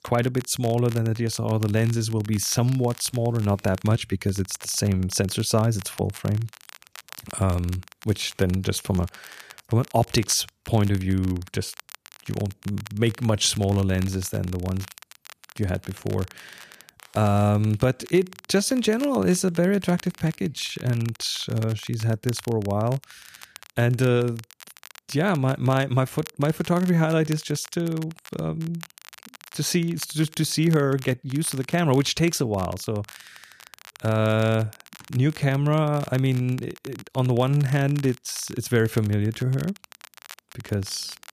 quite a bit smaller than the DSR. The lenses will be somewhat smaller, not that much, because it's the same sensor size. It's full frame, um, which then, just from a from an optics point of view, just you won't make much smaller lenses than the ones you had before. Um, but it just in general is a very attractive package and, uh, she's had this for a while. And, uh, yeah, my, my, my foot, my photography highlight is just to, um, to see, just to see her get used to the camera, which takes a while. So, uh, new camera. I mean, it, it, on the one hand, it's, it's very familiar to her because.